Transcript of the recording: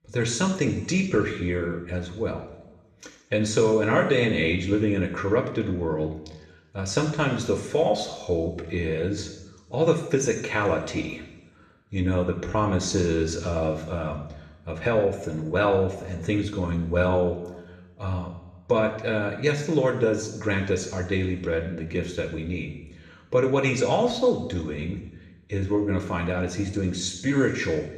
there 's something deeper here as well and so in our day and age living in a corrupted world uh, sometimes the false hope is all the physicality you know the promises of, um, of health and wealth and things going well uh, but uh, yes the Lord does grant us our daily bread and the gifts that we need but what he's also doing is what we're going to find out is he's doing spiritual